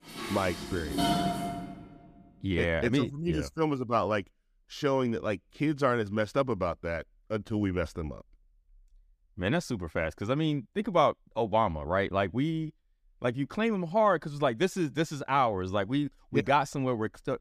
my experience. Yeah, it, it's I mean, a, for me, yeah. this film is about like showing that like kids aren't as messed up about that until we mess them up. Man, that's super fast because I mean, think about Obama, right? Like we, like you claim him hard because it's like this is this is ours. Like we we yeah. got somewhere where stu-